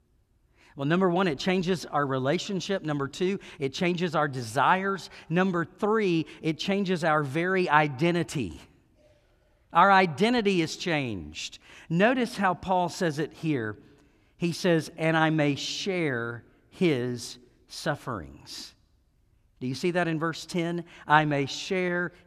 Well, number one, it changes our relationship. Number two, it changes our desires. Number three, it changes our very identity. Our identity is changed. Notice how Paul says it here. He says, And I may share his sufferings. Do you see that in verse 10? I may share